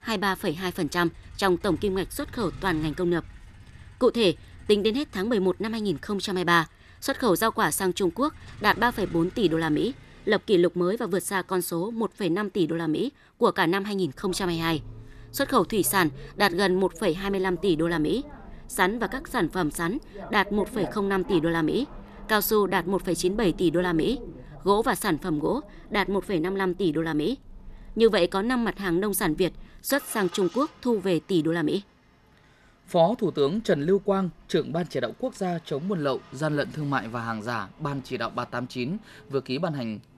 23,2% trong tổng kim ngạch xuất khẩu toàn ngành công nghiệp. Cụ thể, tính đến hết tháng 11 năm 2023, xuất khẩu rau quả sang Trung Quốc đạt 3,4 tỷ đô la Mỹ, lập kỷ lục mới và vượt xa con số 1,5 tỷ đô la Mỹ của cả năm 2022. Xuất khẩu thủy sản đạt gần 1,25 tỷ đô la Mỹ, sắn và các sản phẩm sắn đạt 1,05 tỷ đô la Mỹ, cao su đạt 1,97 tỷ đô la Mỹ, gỗ và sản phẩm gỗ đạt 1,55 tỷ đô la Mỹ. Như vậy có 5 mặt hàng nông sản Việt xuất sang Trung Quốc thu về tỷ đô la Mỹ. Phó Thủ tướng Trần Lưu Quang, trưởng Ban Chỉ đạo Quốc gia chống buôn lậu, gian lận thương mại và hàng giả, Ban Chỉ đạo 389 vừa ký ban hành